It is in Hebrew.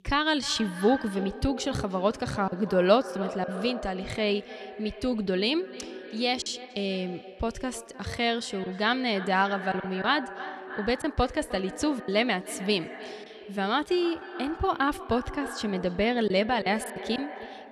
על שיווק ומיתוג של חברות ככה גדולות, זאת אומרת להבין תהליכי מיתוג גדולים. יש פודקאסט אחר שהוא גם נהדר אבל הוא מיועד, הוא בעצם פודקאסט על עיצוב למעצבים. ואמרתי, אין פה אף פודקאסט שמדבר לבעלי עסקים,